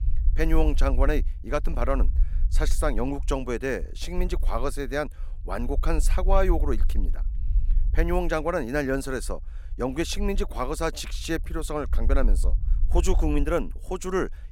페뉴 왕장관의 이 같은 발언은 사실상 영국 정부에 대해 식민지 과거에 대한 완곡한 사과 요구로 읽힙니다. 페뉴 왕장관은 이날 연설에서 영국의 식민지 과거사 직시의 필요성을 강변하면서. 호주 국민들은 호주를